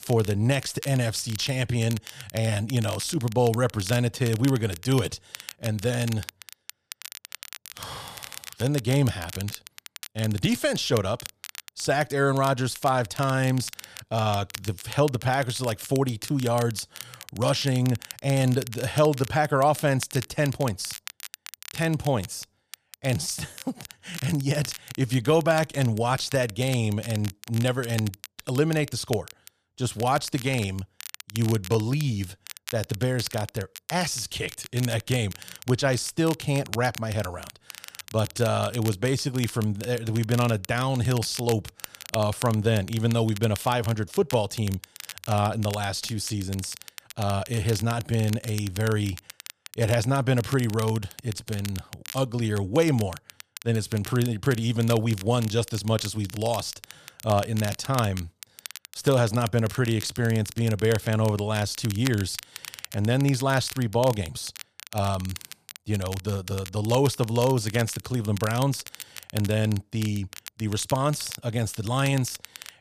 for the next nfc champion and you know super bowl representative we were going to do it and then then the game happened and the defense showed up, sacked Aaron Rodgers five times, uh, the, held the Packers to like 42 yards rushing, and the, held the Packer offense to 10 points, 10 points, and and yet if you go back and watch that game and never and eliminate the score, just watch the game, you would believe that the Bears got their asses kicked in that game, which I still can't wrap my head around but uh, it was basically from there that we've been on a downhill slope uh, from then even though we've been a 500 football team uh, in the last two seasons uh, it has not been a very it has not been a pretty road it's been uglier way more than it's been pretty, pretty even though we've won just as much as we've lost uh, in that time still has not been a pretty experience being a bear fan over the last two years and then these last three ball games um, you know, the, the, the lowest of lows against the Cleveland Browns, and then the, the response against the Lions,